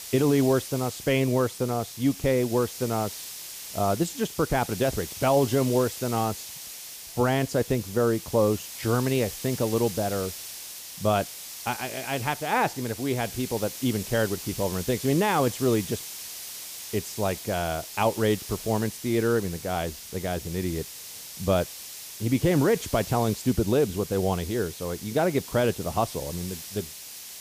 Italy worse than us, Spain worse than us, UK worse than us. Uh, this is just per capita death rates. Belgium worse than us france i think very close germany i think a little better but I, I, i'd have to ask i mean if we had people that even cared what keith olbermann thinks i mean now it's really just it's like uh, outrage performance theater i mean the guy's, the guy's an idiot but he became rich by telling stupid libs what they want to hear so you got to give credit to the hustle i mean the, the,